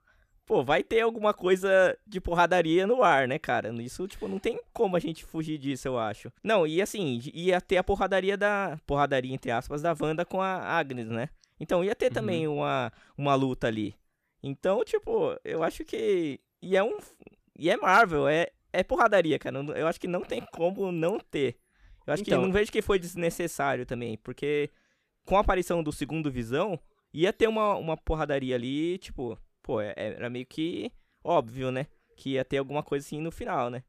Pô, vai ter alguma coisa de porradaria no ar, né, cara? Isso, tipo, não tem como a gente fugir disso, eu acho. Não, e assim, ia ter a porradaria da. Porradaria, entre aspas, da Wanda com a Agnes, né? Então, ia ter também uhum. uma, uma luta ali. Então, tipo, eu acho que. E é um. E é Marvel, é. É porradaria, cara. Eu acho que não tem como não ter. Eu acho então, que não vejo que foi desnecessário também. Porque com a aparição do segundo visão, ia ter uma, uma porradaria ali, tipo, pô, era meio que óbvio, né? Que ia ter alguma coisa assim no final, né?